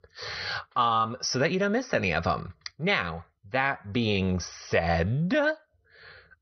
um, so that you don't miss any of them now that being said